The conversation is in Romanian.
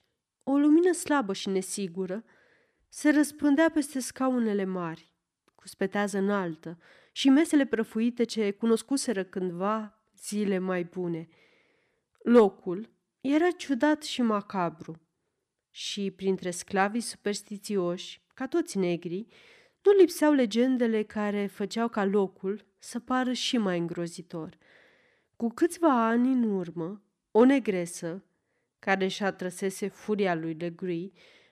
o lumină slabă și nesigură se răspândea peste scaunele mari, cu spetează înaltă și mesele prăfuite ce cunoscuseră cândva zile mai bune. Locul era ciudat și macabru și, printre sclavii superstițioși, ca toți negrii, nu lipseau legendele care făceau ca locul să pară și mai îngrozitor. Cu câțiva ani în urmă, o negresă, care și-a trăsese furia lui de gri,